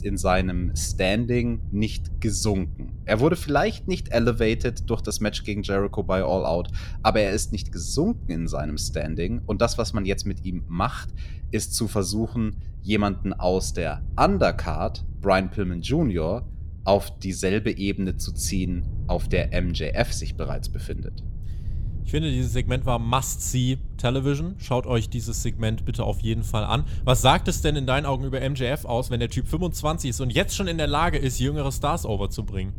in seinem Standing nicht gesunken. Er wurde vielleicht nicht elevated durch das Match gegen Jericho bei All-Out, aber er ist nicht gesunken in seinem Standing. Und das, was man jetzt mit ihm macht, ist zu versuchen, jemanden aus der Undercard, Brian Pillman Jr., auf dieselbe Ebene zu ziehen, auf der MJF sich bereits befindet. Ich finde dieses Segment war must see Television. Schaut euch dieses Segment bitte auf jeden Fall an. Was sagt es denn in deinen Augen über MJF aus, wenn der Typ 25 ist und jetzt schon in der Lage ist, jüngere Stars overzubringen?